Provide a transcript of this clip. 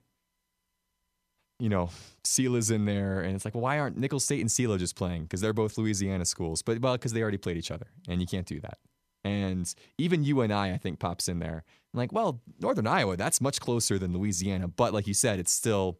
you know seila's in there and it's like well, why aren't Nickel state and seila just playing because they're both louisiana schools but well because they already played each other and you can't do that and even you and i i think pops in there like well, Northern Iowa—that's much closer than Louisiana. But like you said, it's still,